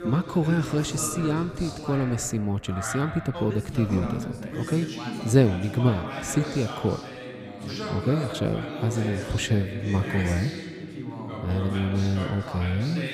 מה קורה אחרי שסיימתי את כל המשימות שלי, סיימתי את הפרודקטיביות הזאת, אוקיי? זהו, נגמר, עשיתי הכל. אוקיי? Okay, עכשיו, אז אני חושב מה קורה, ואז אני אומר, אוקיי,